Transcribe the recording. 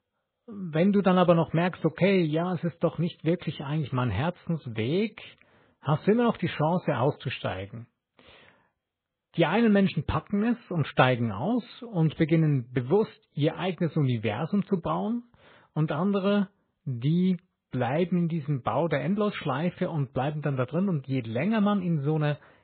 Wenn du dann aber noch merkst, okay, ja, es ist doch nicht wirklich eigentlich mein Herzensweg, hast du immer noch die Chance auszusteigen. Die einen Menschen packen es und steigen aus und beginnen bewusst ihr eigenes Universum zu bauen und andere, die bleiben in diesem Bau der Endlosschleife und bleiben dann da drin und je länger man in so einer